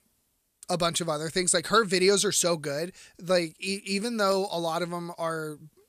a bunch of other things like her videos are so good like e- even though a lot of them are